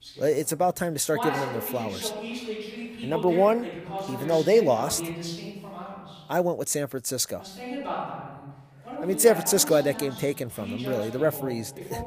It's about time to start giving them their flowers. And number one, even though they lost, I went with San Francisco. I mean, San Francisco had that game taken from them, really. The referees,